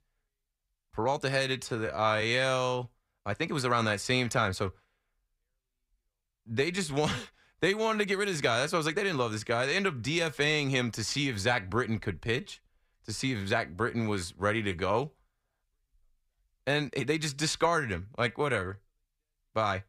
Peralta headed to the IL i think it was around that same time so they just want they wanted to get rid of this guy that's why i was like they didn't love this guy they end up dfaing him to see if zach britton could pitch to see if zach britton was ready to go and they just discarded him like whatever bye